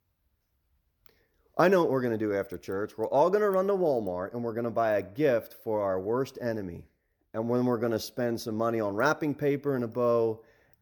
Amen. I know what we're going to do after church. We're all going to run to Walmart and we're going to buy a gift for our worst enemy. And then we're going to spend some money on wrapping paper and a bow,